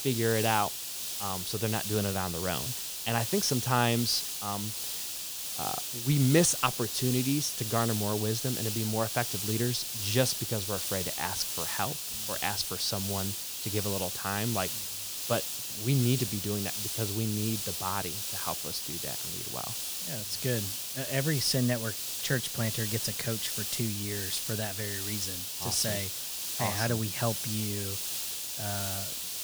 Figure it out, um, so they're not doing it on their own. And I think sometimes um, uh, we miss opportunities to garner more wisdom and to be more effective leaders just because we're afraid to ask for help mm-hmm. or ask for someone to give a little time. Like, mm-hmm. but we need to be doing that because we need the body to help us do that and lead well. Yeah, it's good. Uh, every Sin Network church planter gets a coach for two years for that very reason awesome. to say, "Hey, awesome. how do we help you?" Uh,